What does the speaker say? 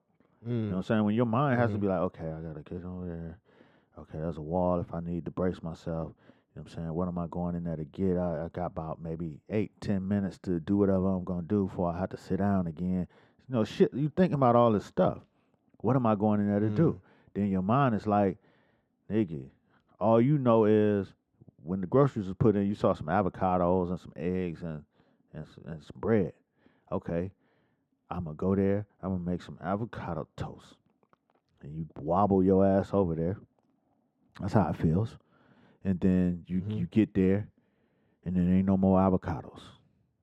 Mm. You know what I'm saying When your mind has mm. to be like Okay I gotta get over there Okay there's a wall If I need to brace myself You know what I'm saying What am I going in there to get I, I got about maybe Eight, ten minutes To do whatever I'm gonna do Before I have to sit down again You know shit You thinking about all this stuff What am I going in there to mm. do Then your mind is like Nigga All you know is When the groceries was put in You saw some avocados And some eggs And and, and some bread Okay I'm gonna go there. I'm gonna make some avocado toast, and you wobble your ass over there. That's how it feels. And then you mm-hmm. you get there, and then there ain't no more avocados.